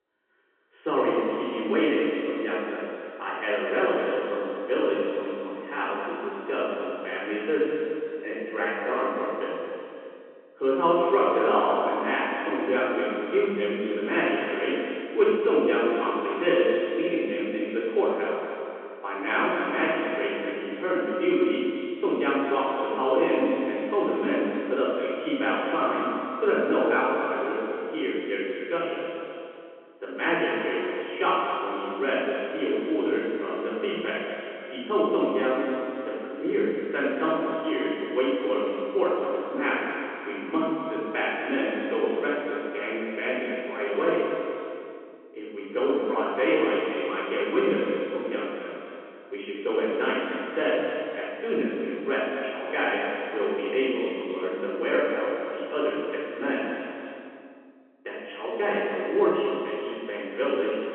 Sorry to keep you waiting," Song Jiang said. "I had a relative from my village come to my house to discuss some family business, and it dragged on for a bit." He Tao shrugged it off and asked Song Jiang to introduce him to the magistrate, which Song Jiang promptly did, leading him into the courthouse. By now, the magistrate had returned to duty. Song Jiang brought He Tao in and told the men to put up the keep signs so that no outsiders could hear their discussion. The magistrate was shocked when he read the sealed orders from the prefect. He told Song Jiang, "The premier has sent someone here to wait for a report on this matter. We must dispatch men to go arrest this gang of bandits right away. If we go in broad daylight, they might get wind of it." Song Jiang said, "We should go at night instead. As soon as we arrest Chao Gai, we will be able to learn the whereabouts of the other six men." That Chao Gai is a war chief at East Bank Village